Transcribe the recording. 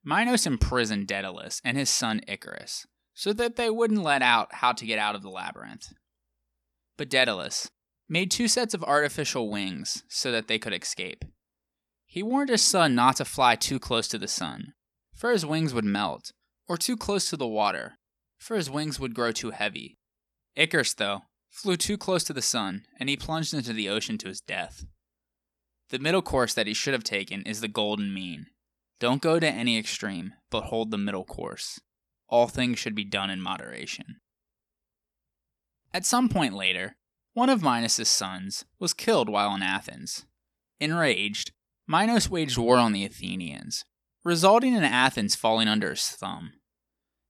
Minos imprisoned Daedalus and his son Icarus so that they wouldn't let out how to get out of the labyrinth. But Daedalus made two sets of artificial wings so that they could escape. He warned his son not to fly too close to the sun, for his wings would melt, or too close to the water, for his wings would grow too heavy. Icarus, though, flew too close to the sun and he plunged into the ocean to his death. The middle course that he should have taken is the golden mean don't go to any extreme but hold the middle course all things should be done in moderation at some point later one of minos's sons was killed while in athens enraged minos waged war on the athenians resulting in athens falling under his thumb.